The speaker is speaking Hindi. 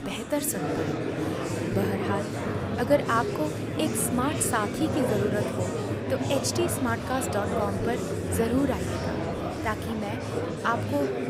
बेहतर सुन पाए बहरहाल अगर आपको एक स्मार्ट साथी की ज़रूरत हो तो एच पर जरूर आइएगा ताकि मैं आपको